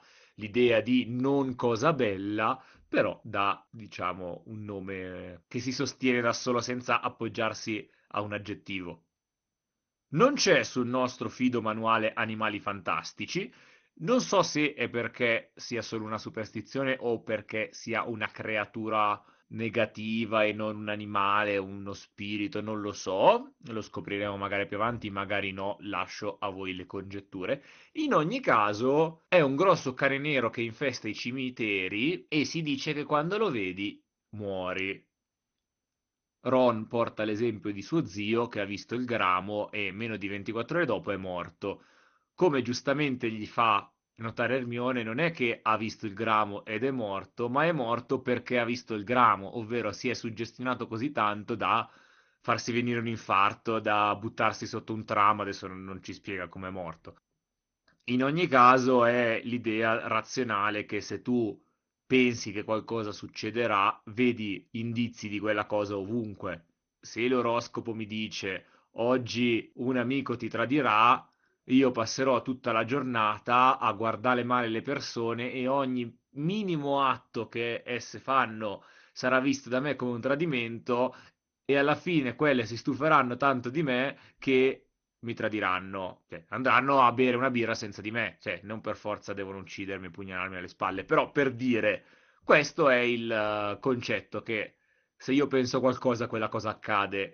l'idea di non cosa bella, però dà, diciamo, un nome che si sostiene da solo senza appoggiarsi a un aggettivo. Non c'è sul nostro fido manuale animali fantastici. Non so se è perché sia solo una superstizione o perché sia una creatura Negativa e non un animale, uno spirito, non lo so. Lo scopriremo magari più avanti, magari no. Lascio a voi le congetture. In ogni caso, è un grosso cane nero che infesta i cimiteri e si dice che quando lo vedi muori. Ron porta l'esempio di suo zio che ha visto il gramo e meno di 24 ore dopo è morto. Come giustamente gli fa. Notare Ermione non è che ha visto il gramo ed è morto, ma è morto perché ha visto il gramo, ovvero si è suggestionato così tanto da farsi venire un infarto da buttarsi sotto un tram, adesso non ci spiega come è morto. In ogni caso è l'idea razionale che se tu pensi che qualcosa succederà, vedi indizi di quella cosa ovunque. Se l'oroscopo mi dice oggi un amico ti tradirà, io passerò tutta la giornata a guardare male le persone e ogni minimo atto che esse fanno sarà visto da me come un tradimento e alla fine quelle si stuferanno tanto di me che mi tradiranno, cioè andranno a bere una birra senza di me, cioè non per forza devono uccidermi e pugnalarmi alle spalle, però per dire questo è il concetto che se io penso qualcosa quella cosa accade